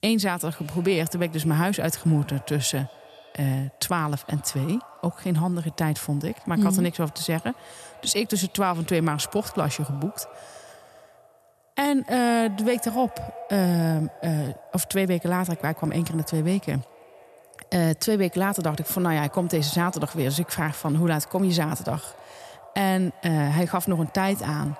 één zaterdag geprobeerd, toen ben ik dus mijn huis uitgemoet tussen. Uh, 12 en 2. Ook geen handige tijd vond ik, maar ik had er mm. niks over te zeggen. Dus ik tussen 12 en 2 maar een sportklasje geboekt. En uh, de week erop, uh, uh, of twee weken later, ik, ik kwam één keer in de twee weken. Uh, twee weken later dacht ik van, nou ja, hij komt deze zaterdag weer, dus ik vraag van hoe laat kom je zaterdag? En uh, hij gaf nog een tijd aan.